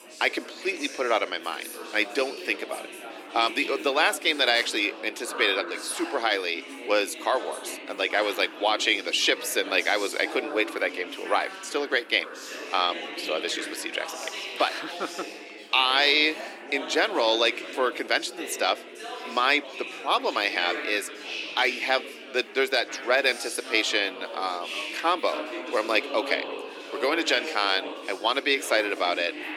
I completely put it out of my mind. and I don't think about it. Um, the the last game that I actually anticipated of like super highly was Car Wars. And like I was like watching the ships and like I was I couldn't wait for that game to arrive. It's still a great game. Um still have issues with Steve Jackson games. But I in general, like for conventions and stuff, my the problem I have is I have the there's that dread anticipation um combo where I'm like, okay. We're going to Gen Con. I want to be excited about it,